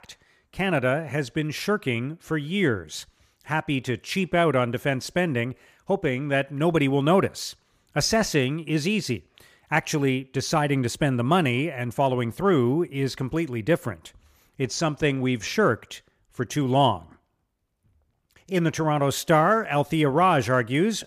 Canada has been shirking for years happy to cheap out on defence spending hoping that nobody will notice assessing is easy actually deciding to spend the money and following through is completely different it's something we've shirked for too long. in the toronto star althea raj argues